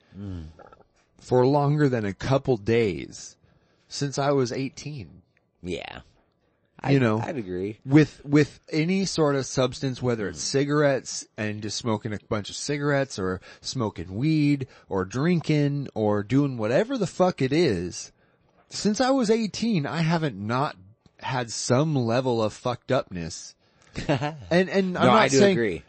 mm. for longer than a couple days since I was eighteen. Yeah, I, you know. I agree with with any sort of substance, whether mm. it's cigarettes and just smoking a bunch of cigarettes, or smoking weed, or drinking, or doing whatever the fuck it is. Since I was eighteen, I haven't not had some level of fucked upness, and and I'm no, not I saying, do agree.